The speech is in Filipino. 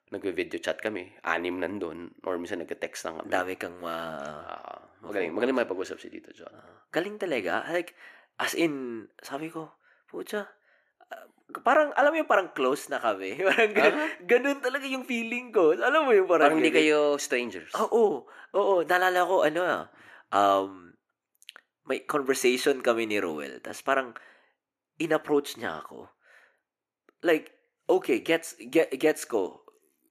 nag-video chat kami. Anim nandun. Or minsan nag-text nang kami. Davi kang ma... Uh, magaling. Ma- magaling may pag-uusap siya dito, John. Uh-huh. Galing talaga. Like, as in, sabi ko, putya, uh, parang, alam mo yung parang close na kami. parang uh-huh. gano'n talaga yung feeling ko. So, alam mo yung parang... Parang hindi yung... kayo strangers. Oo. Oh, Oo. Oh, oh, nalala ko, ano uh, um may conversation kami ni Roel. Tapos parang, in approach ako. like okay gets get gets go